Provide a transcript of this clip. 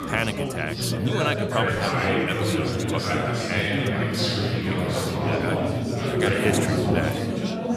panic attacks. And you and I could probably have a whole episode just talking about panic attacks because I, I got a history with that.